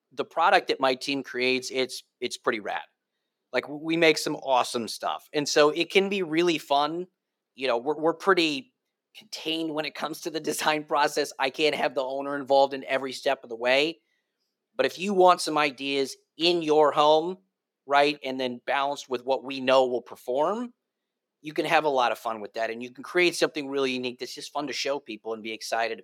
the product that my team creates it's it's pretty rad like we make some awesome stuff and so it can be really fun you know we're, we're pretty contained when it comes to the design process i can't have the owner involved in every step of the way but if you want some ideas in your home right and then balanced with what we know will perform you can have a lot of fun with that and you can create something really unique that's just fun to show people and be excited